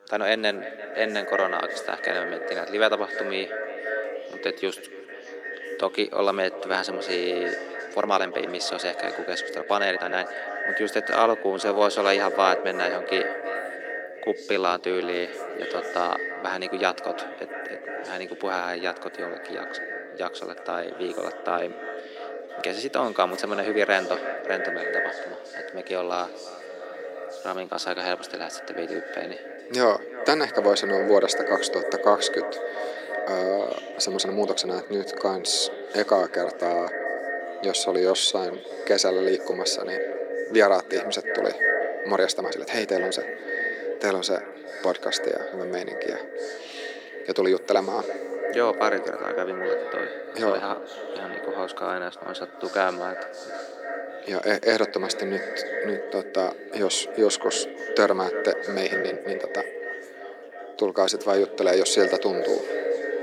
tai no ennen ennen koronaa oikeastaan ehkä enemmän mietittiin näitä live-tapahtumia, mutta että just toki ollaan mietitty vähän semmoisia formaalempia, missä olisi ehkä joku keskustelupaneeli tai näin, mutta just että alkuun se voisi olla ihan vaan, että mennään johonkin kuppilaan tyyliin ja vähän niin jatkot, että vähän niin kuin jatkot, et, et, niin kuin puhe, jatkot jollekin jakso, jaksolle tai viikolle tai mikä se sitten onkaan, mutta semmoinen hyvin rento, rentomielinen tapahtuma, että mekin ollaan Ramin kanssa aika helposti lähdettäviä tyyppejä, niin Joo, tänne ehkä voi sanoa vuodesta 2020 öö, semmoisena muutoksena, että nyt kans ekaa kertaa, jos oli jossain kesällä liikkumassa, niin vieraat ihmiset tuli morjastamaan sille, että hei, teillä on se, teillä on se podcast ja hyvä ja, ja, tuli juttelemaan. Joo, pari kertaa kävi mullekin toi. Se oli ihan, ihan niinku hauskaa aina, jos noin sattuu käymään. Ja ehdottomasti nyt, nyt tota, jos, joskus törmäätte meihin, niin, niin tätä, tulkaa sitten vai juttelee, jos sieltä tuntuu.